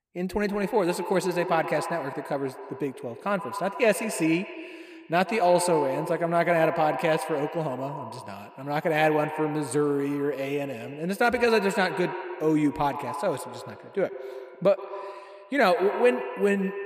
this, of course, is a podcast network that covers the big 12 conference, not the sec, not the also rans, like i'm not going to add a podcast for oklahoma. i'm just not. i'm not going to add one for missouri or a&m. and it's not because there's not good ou podcasts. i'm just not going to do it. But you know when when